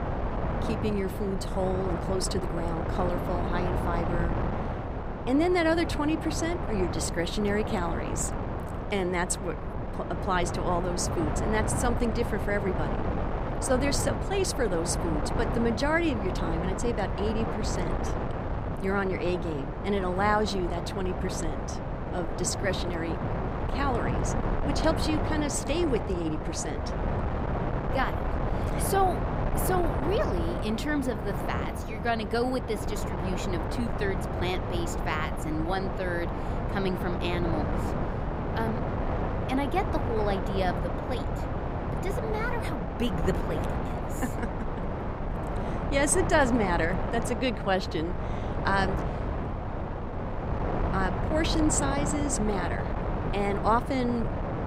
keeping your foods whole and close to the ground, colorful, high in fiber, and then that other twenty percent are your discretionary calories, and that's what pl- applies to all those foods. And that's something different for everybody. So there's a place for those foods, but the majority of your time, and I'd say about eighty percent, you're on your A game, and it allows you that twenty percent of discretionary. Calories, which helps you kind of stay with the eighty percent. Got it. So, so really, in terms of the fats, you're going to go with this distribution of two thirds plant based fats and one third coming from animals. Um, and I get the whole idea of the plate, but does it matter how big the plate is? yes, it does matter. That's a good question. Um, uh, portion sizes matter. And often